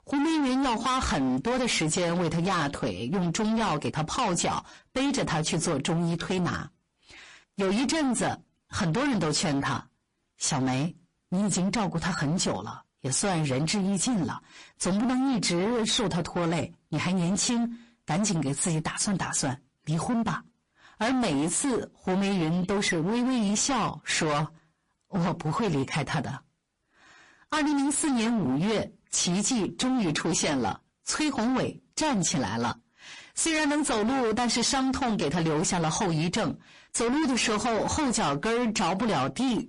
胡梅云要花很多的时间为他压腿，用中药给他泡脚，背着他去做中医推拿。有一阵子，很多人都劝他。小梅，你已经照顾他很久了，也算仁至义尽了，总不能一直受他拖累。你还年轻，赶紧给自己打算打算，离婚吧。而每一次，胡梅云都是微微一笑，说：“我不会离开他的。”二零零四年五月，奇迹终于出现了，崔宏伟站起来了。虽然能走路，但是伤痛给他留下了后遗症。走路的时候后脚跟着不了地